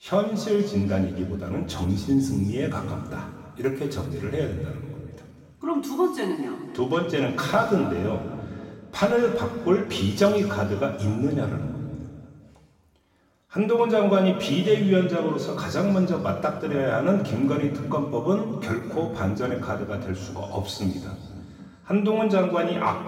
현실 진단이기 보다는 정신승리에 가깝다. 이렇게 정리를 해야 된다는 라 겁니다. 그럼 두 번째는요? 두 번째는 카드인데요. 판을 바꿀 비정의 카드가 있느냐라는 겁니다. 한동훈 장관이 비대위원장으로서 가장 먼저 맞닥뜨려야 하는 김건희 특검법은 결코 반전의 카드가 될 수가 없습니다. 한동훈 장관이